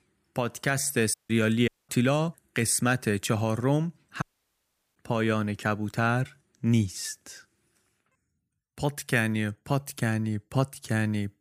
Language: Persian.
پادکست سریالی آتیلا قسمت چهارم حبس پایان کبوتر نیست پاتکنی پات پاتکنی